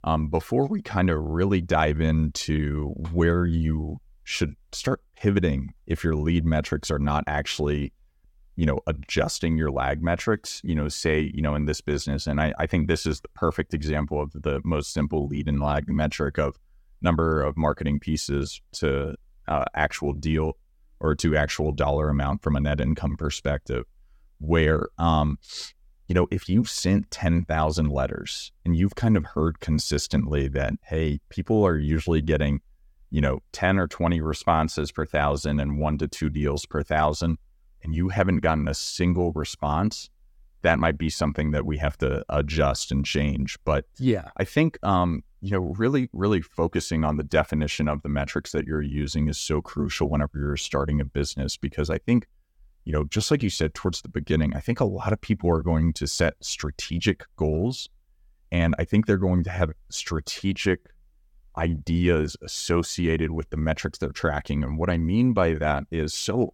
um, before we kind of really dive into where you should start pivoting if your lead metrics are not actually you know, adjusting your lag metrics, you know, say, you know, in this business. And I, I think this is the perfect example of the most simple lead and lag metric of number of marketing pieces to uh, actual deal or to actual dollar amount from a net income perspective, where, um, you know, if you've sent 10,000 letters and you've kind of heard consistently that, hey, people are usually getting, you know, 10 or 20 responses per thousand and one to two deals per thousand, and you haven't gotten a single response that might be something that we have to adjust and change but yeah i think um, you know, really really focusing on the definition of the metrics that you're using is so crucial whenever you're starting a business because i think you know just like you said towards the beginning i think a lot of people are going to set strategic goals and i think they're going to have strategic ideas associated with the metrics they're tracking and what i mean by that is so